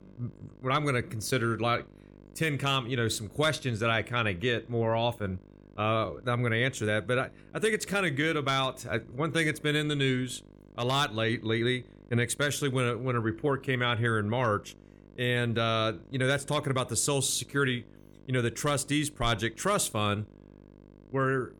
what i'm going to consider like 10 com you know some questions that i kind of get more often uh, that i'm going to answer that but i, I think it's kind of good about I, one thing that's been in the news a lot late lately, and especially when a, when a report came out here in March, and uh, you know that's talking about the Social Security, you know the Trustees Project Trust Fund, where